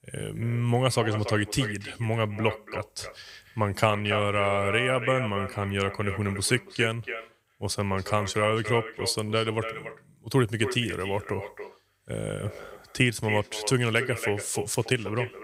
många saker som har tagit tid, många blockat. Man kan göra reben, man kan göra konditionen på cykeln och sen man kan köra överkropp. Och sen, det har varit otroligt mycket tid. Det har varit eh, tid som man varit tvungen att lägga för att få, få till det bra.